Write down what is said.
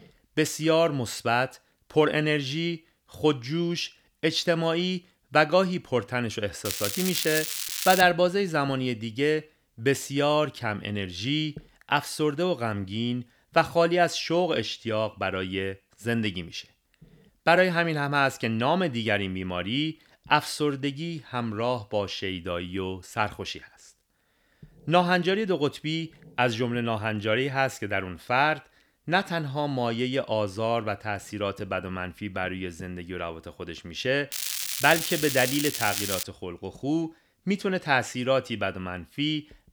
بسیار مثبت، پر انرژی، خودجوش، اجتماعی و گاهی پرتنش و احساساتی میشه و در بازه زمانی دیگه بسیار کم انرژی، افسرده و غمگین و خالی از شوق اشتیاق برای زندگی میشه. برای همین همه است که نام دیگر این بیماری افسردگی همراه با شیدایی و سرخوشی هست. ناهنجاری دو قطبی از جمله ناهنجاری هست که در اون فرد نه تنها مایه آزار و تاثیرات بد و منفی برای زندگی و روابط خودش میشه بلکه به دلیل تغییرات خلق و خو میتونه تاثیراتی بد و منفی